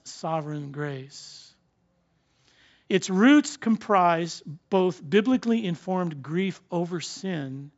sovereign grace. Its roots comprise both biblically informed grief over sin